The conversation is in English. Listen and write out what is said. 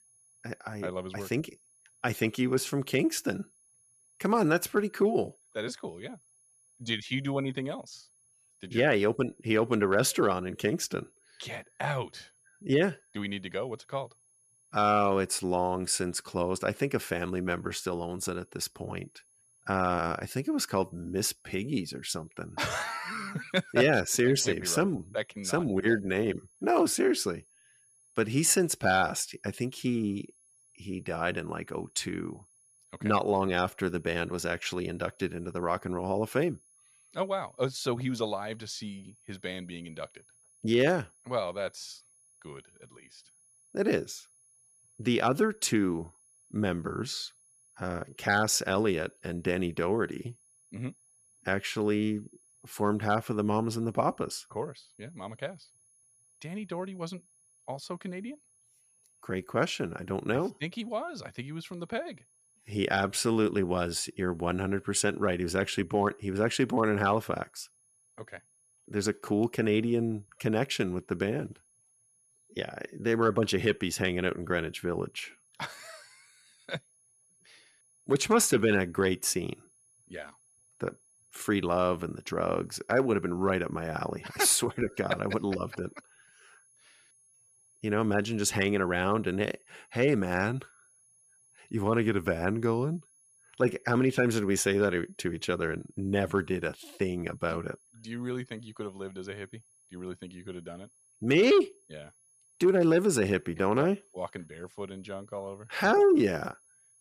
I, I love his I work. Think, I think he was from Kingston. Come on, that's pretty cool. That is cool, yeah did he do anything else did you yeah know? he opened he opened a restaurant in kingston get out yeah do we need to go what's it called oh it's long since closed i think a family member still owns it at this point uh, i think it was called miss piggy's or something yeah seriously some, some weird name no seriously but he since passed i think he he died in like 02 okay. not long after the band was actually inducted into the rock and roll hall of fame Oh, wow. So he was alive to see his band being inducted? Yeah. Well, that's good, at least. It is. The other two members, uh, Cass Elliott and Danny Doherty, mm-hmm. actually formed half of the Mamas and the Papas. Of course. Yeah. Mama Cass. Danny Doherty wasn't also Canadian? Great question. I don't know. I think he was. I think he was from the PEG. He absolutely was. You're 100% right. He was actually born he was actually born in Halifax. Okay. There's a cool Canadian connection with the band. Yeah, they were a bunch of hippies hanging out in Greenwich Village. Which must have been a great scene. Yeah. The free love and the drugs. I would have been right up my alley. I swear to God, I would have loved it. You know, imagine just hanging around and hey man, you want to get a van going? Like how many times did we say that to each other and never did a thing about it? Do you really think you could have lived as a hippie? Do you really think you could have done it? Me? Yeah, dude, I live as a hippie, You're don't I? Walking barefoot in junk all over? Hell yeah! I,